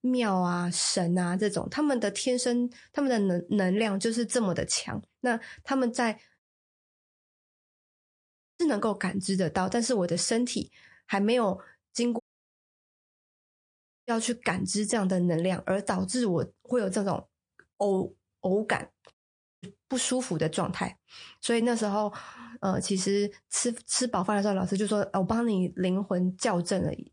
庙啊、神啊这种，他们的天生他们的能能量就是这么的强。那他们在是能够感知得到，但是我的身体还没有经过要去感知这样的能量，而导致我会有这种哦。偶感或不舒服的状态，所以那时候，呃，其实吃吃饱饭的时候，老师就说：“我帮你灵魂校正了